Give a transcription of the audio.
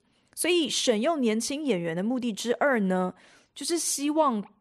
。所以，沈用年轻演员的目的之二呢，就是希望